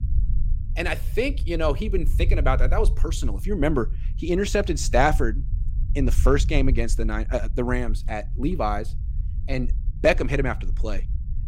And I think you know he'd been thinking about that. That was personal. If you remember, he intercepted Stafford. In the first game against the nine, uh, the Rams at Levi's, and Beckham hit him after the play,